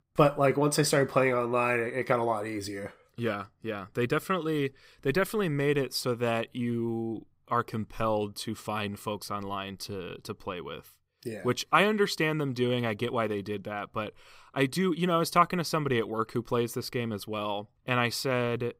But like once I started playing online it got a lot easier. Yeah, yeah. They definitely they definitely made it so that you are compelled to find folks online to to play with. Yeah. Which I understand them doing. I get why they did that, but I do, you know, I was talking to somebody at work who plays this game as well and I said,